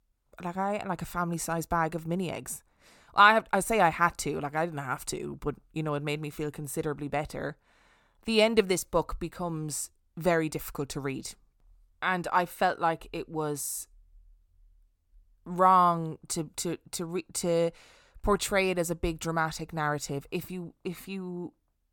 like I, like a family-sized bag of mini eggs. I have I say I had to like I didn't have to but you know it made me feel considerably better. The end of this book becomes very difficult to read. And I felt like it was wrong to to to, re- to portray it as a big dramatic narrative if you if you